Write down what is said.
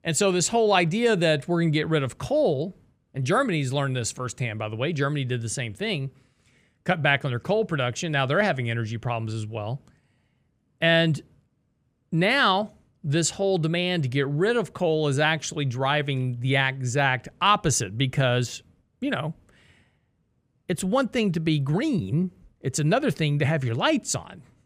And so, this whole idea that we're going to get rid of coal. And Germany's learned this firsthand, by the way. Germany did the same thing, cut back on their coal production. Now they're having energy problems as well. And now this whole demand to get rid of coal is actually driving the exact opposite because, you know, it's one thing to be green, it's another thing to have your lights on.